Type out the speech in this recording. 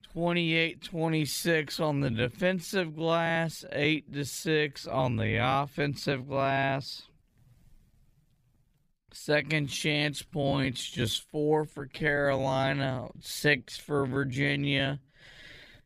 26 on the defensive glass 8 to 6 on the offensive glass Second chance points, just four for Carolina, six for Virginia.